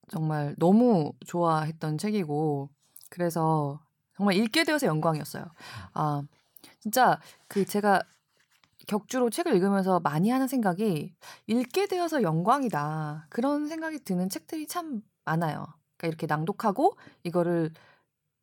정말 너무 좋아했던 책이고 그래서 정말 읽게 되어서 영광이었어요. 아 진짜 그 제가 격주로 책을 읽으면서 많이 하는 생각이 읽게 되어서 영광이다 그런 생각이 드는 책들이 참 많아요. 그러니까 이렇게 낭독하고 이거를